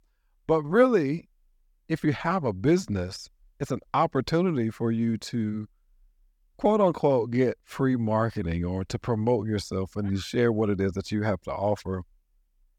but really, if you have a business, it's an opportunity for you to quote unquote get free marketing or to promote yourself and you share what it is that you have to offer